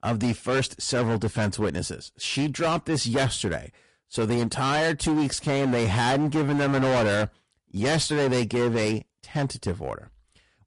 of the first several defense witnesses. She dropped this yesterday. So the entire two weeks came, they hadn't given them an order. Yesterday, they gave a tentative order.